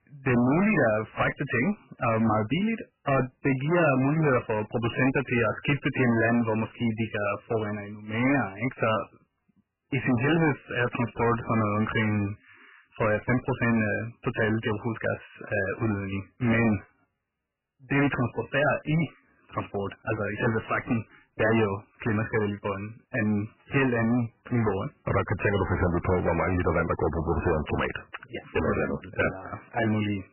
det er muligt at fragte ting, og meget billigt, og det giver muligheder for producenter til at skifte til en land, hvor måske de kan forurene endnu mere. Ikke? Så i sin helhed er transport sådan noget omkring, jeg tror jeg, 5 procent af total dirohusgas udledning. Men det, de transporterer i transport, altså i selve fragten, der er jo klimaskadeligt på en, en helt anden niveau. Ikke? Og der tænker du for eksempel på, hvor mange liter vand, der går på at producere en tomat. Ja, eller ja. Eller alt muligt